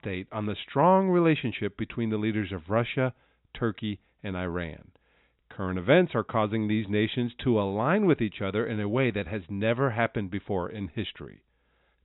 on the strong relationship between the leaders of Russia, Turkey, and Iran. Current events are causing these nations to align with each other in a way that has never happened before in history.